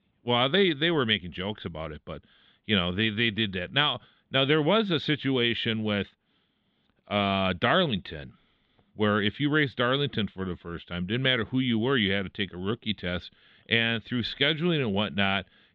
Well they, they were making jokes about it but you know they, they did that. Now now there was a situation with uh, Darlington where if you raced Darlington for the first time didn't matter who you were you had to take a rookie test and through scheduling and whatnot